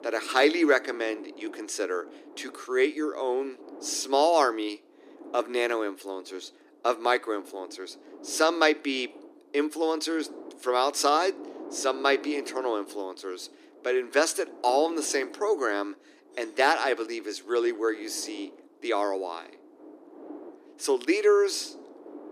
that I highly recommend you consider to create your own small army of nano influencers, of micro influencers. Some might be influencers from outside, some might be internal influencers, but invest it all in the same program. And that I believe is really where you see the ROI. So leaders.